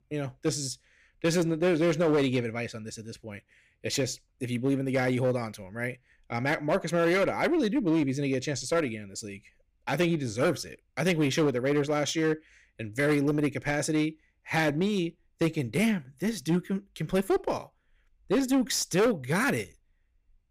You know, this is. This is there's there's no way to give advice on this at this point. It's just if you believe in the guy, you hold on to him, right? Uh, Marcus Mariota, I really do believe he's going to get a chance to start again in this league. I think he deserves it. I think when he showed with the Raiders last year, in very limited capacity, had me thinking, "Damn, this dude can, can play football." This dude still got it,